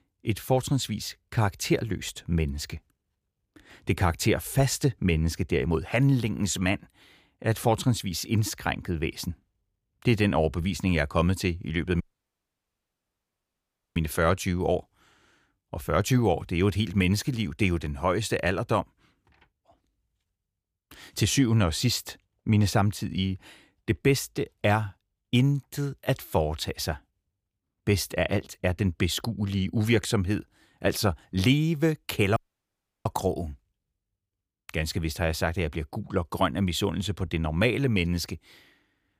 et fortrinsvis karakterløst menneske. Det karakterfaste menneske, derimod handlingens mand, er et fortrinsvis indskrænket væsen. Det er den overbevisning, jeg er kommet til i løbet af mine 40-20 år. Og 40 år, det er jo et helt menneskeliv. Det er jo den højeste alderdom. Til syvende og sidst, mine samtidige. Det bedste er intet at foretage sig. Bedst af alt er den beskuelige uvirksomhed. Altså leve kælderkrogen. Ganske vist har jeg sagt, at jeg bliver gul og grøn af misundelse på det normale menneske.